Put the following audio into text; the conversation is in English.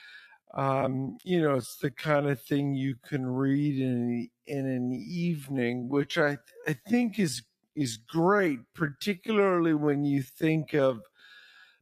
um, you know it's the kind of thing you can read in, in an evening which I, th- I think is is great particularly when you think of